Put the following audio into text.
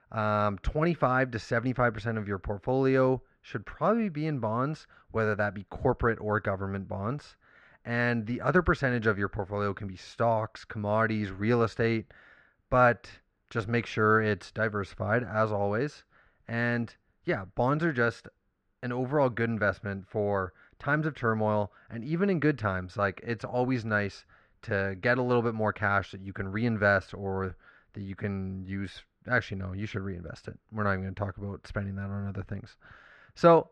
Um, 25 to 75% of your portfolio should probably be in bonds, whether that be corporate or government bonds. And the other percentage of your portfolio can be stocks, commodities, real estate, but just make sure it's diversified as always. And yeah, bonds are just. An overall good investment for times of turmoil, and even in good times, like it's always nice to get a little bit more cash that you can reinvest or that you can use. Actually, no, you should reinvest it. We're not even going to talk about spending that on other things. So,